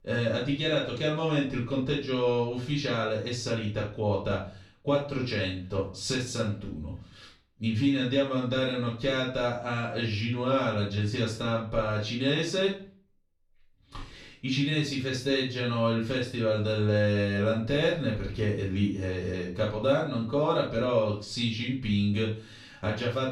ha dichiarato che al momento il conteggio ufficiale è salito a quota 461. Infine, andiamo a dare un'occhiata a Xinhua, l'agenzia stampa cinese. I cinesi festeggiano il Festival delle Lanterne perché è lì è capodanno ancora. però Xi Jinping ha già